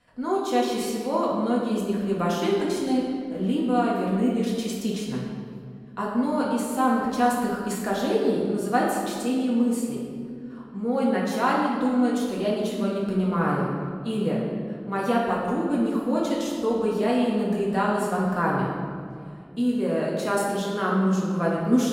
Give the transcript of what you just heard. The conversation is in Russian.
но чаще всего многие из них либо ошибочны, либо верны лишь частично. Одно из самых частых искажений называется чтение мыслей. Мой начальник думает, что я ничего не понимаю. Или моя подруга не хочет, чтобы я ей надоедала звонками. Или часто жена мужу говорит, ну